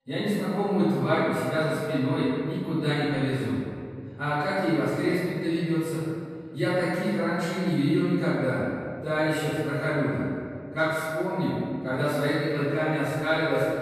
я незнакомую тварь у себя за спиной никуда не повезу. А как ей воскреснуть доведется? Я таких раньше и не видел никогда. Та еще страхолюда. Как вспомню, когда своими клыками оскалилась,